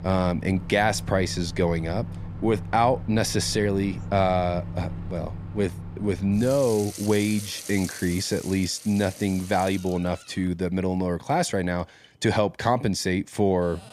and gas prices going up without necessarily, uh, uh, well, with with no wage increase. At least nothing valuable enough to the middle and lower class right now to help compensate for